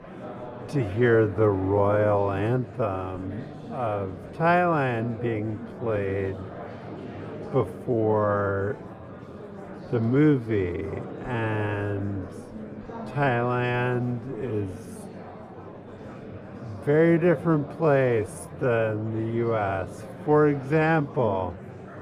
to hear the royal anthem of Thailand being played before the movie. And Thailand is a very different place than the u s. For example,